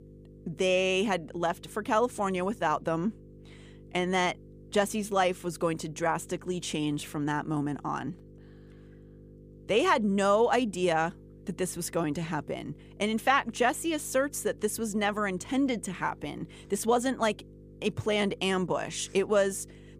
they had left for California without them, and that. Jesse's life was going to drastically change from that moment on. They had no idea that this was going to happen. And in fact, Jesse asserts that this was never intended to happen. This wasn't like a planned ambush. It was